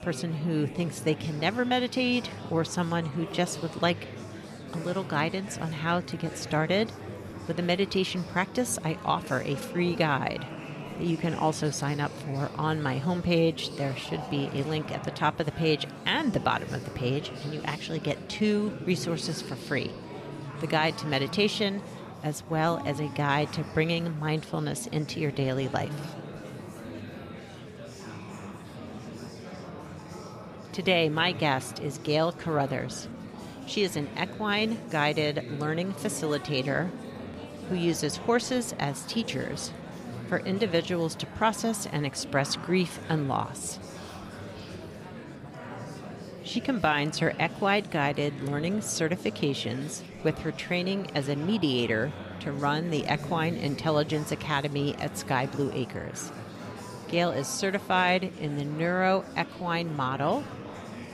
person who thinks they can never meditate or someone who just would like a little guidance on how to get started for the meditation practice i offer a free guide that you can also sign up for on my homepage there should be a link at the top of the page and the bottom of the page and you actually get two resources for free the guide to meditation as well as a guide to bringing mindfulness into your daily life today my guest is gail carruthers she is an equine guided learning facilitator who uses horses as teachers for individuals to process and express grief and loss? She combines her equine guided learning certifications with her training as a mediator to run the Equine Intelligence Academy at Sky Blue Acres. Gail is certified in the Neuro Equine Model,